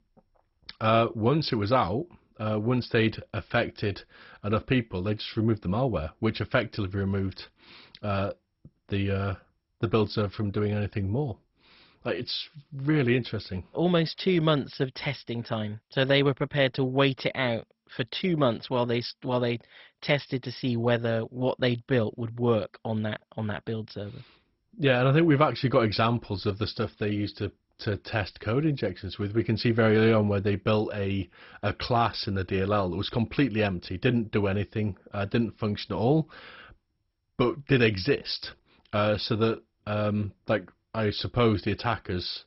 uh, once it was out uh, once they'd affected enough people they just removed the malware which effectively removed uh, the uh, the build server from doing anything more like it's really interesting. Almost two months of testing time, so they were prepared to wait it out for two months while they while they tested to see whether what they'd built would work on that on that build server. Yeah, and I think we've actually got examples of the stuff they used to, to test code injections with. We can see very early on where they built a a class in the DLL that was completely empty, didn't do anything, uh, didn't function at all, but did exist. Uh, so that um, like. I suppose the attackers